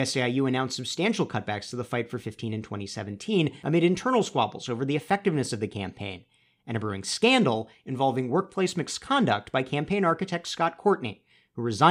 sciu announced substantial cutbacks to the fight for 15 in 2017 amid internal squabbles over the effectiveness of the campaign and a brewing scandal involving workplace misconduct by campaign architect scott courtney who